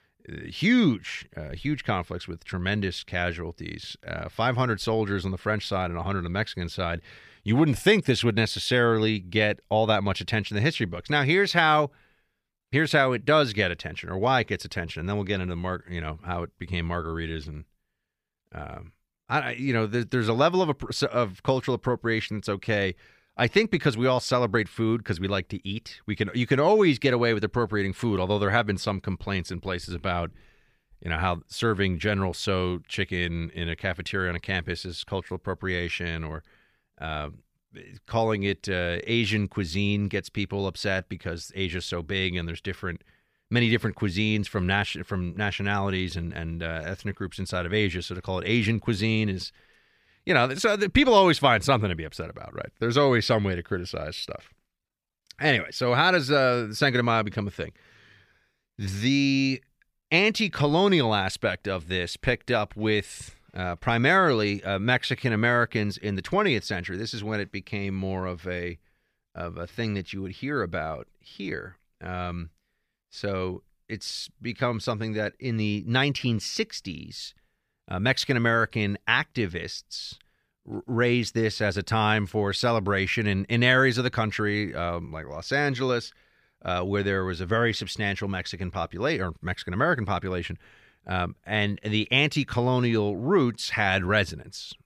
Huge, uh, huge conflicts with tremendous casualties. Uh, Five hundred soldiers on the French side and hundred on the Mexican side. You wouldn't think this would necessarily get all that much attention in the history books. Now, here's how, here's how it does get attention, or why it gets attention, and then we'll get into the mark. You know how it became margaritas, and um, I, you know, there's, there's a level of app- of cultural appropriation that's okay. I think because we all celebrate food because we like to eat, we can you can always get away with appropriating food. Although there have been some complaints in places about, you know, how serving general so chicken in a cafeteria on a campus is cultural appropriation, or uh, calling it uh, Asian cuisine gets people upset because Asia is so big and there's different many different cuisines from nas- from nationalities and and uh, ethnic groups inside of Asia. So to call it Asian cuisine is you know so the, people always find something to be upset about right there's always some way to criticize stuff anyway so how does uh, the Mayo become a thing the anti-colonial aspect of this picked up with uh, primarily uh, mexican americans in the 20th century this is when it became more of a, of a thing that you would hear about here um, so it's become something that in the 1960s uh, Mexican American activists r- raised this as a time for celebration, in, in areas of the country um, like Los Angeles, uh, where there was a very substantial Mexican popula- or Mexican-American population or Mexican American population, and the anti-colonial roots had resonance.